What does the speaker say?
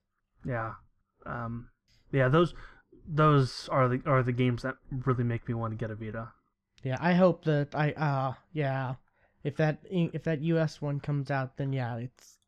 yeah um yeah those those are the are the games that really make me want to get a vita yeah i hope that i uh yeah if that if that us one comes out then yeah it's